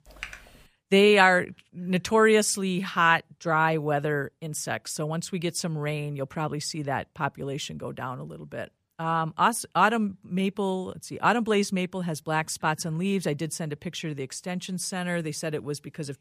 they are notoriously hot, dry weather insects. So once we get some rain, you'll probably see that population go down a little bit. Um, autumn maple, let's see, autumn blaze maple has black spots on leaves. I did send a picture to the Extension Center. They said it was because of